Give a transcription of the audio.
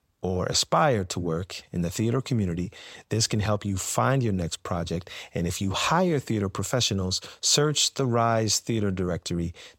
or aspire to work in the theater community, this can help you find your next project. And if you hire theater professionals, search the Rise Theater directory